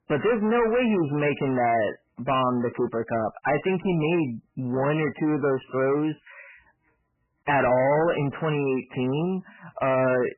but there's no way he's making that bomb to Cooper Cup. I think he made one or two of those throws at all in